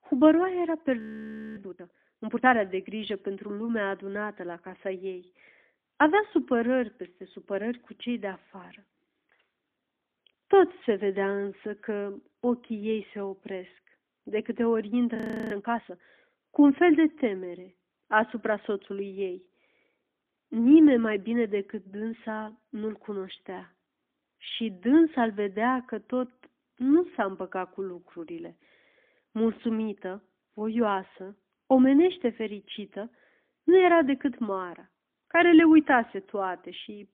Hubăroa era pierdută, în purtarea de grijă pentru lumea adunată la casa ei. Avea supărări peste supărări cu cei de afară. Tot se vedea însă că ochii ei se opresc, de câte ori intră în casă, cu un fel de temere asupra soțului ei. Nimeni mai bine decât dânsa nu-l cunoștea și dânsa-l vedea că tot nu s-a împăcat cu lucrurile. Mulțumită, voioasă, omenește fericită, nu era decât Mara, care le uitase toate și